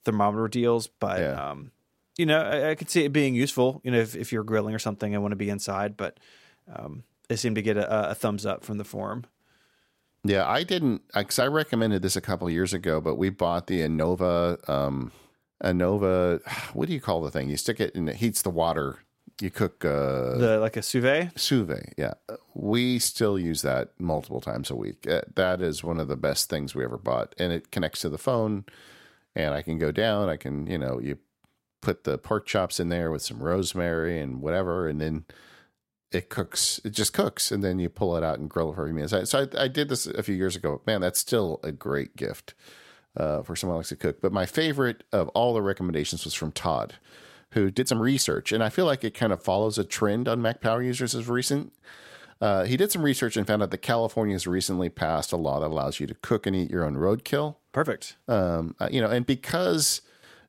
thermometer deals. But, yeah. um, you know, I, I could see it being useful, you know, if, if you're grilling or something and want to be inside. But um, it seemed to get a, a thumbs up from the forum. Yeah, I didn't, because I, I recommended this a couple of years ago, but we bought the Anova. Um, what do you call the thing? You stick it and it heats the water you cook uh the, like a souve souve yeah we still use that multiple times a week that is one of the best things we ever bought and it connects to the phone and i can go down i can you know you put the pork chops in there with some rosemary and whatever and then it cooks it just cooks and then you pull it out and grill it for a so, I, so I, I did this a few years ago man that's still a great gift uh, for someone who likes to cook but my favorite of all the recommendations was from todd who did some research, and I feel like it kind of follows a trend on Mac Power users as recent. Uh, he did some research and found out that California has recently passed a law that allows you to cook and eat your own roadkill. Perfect. Um, you know, and because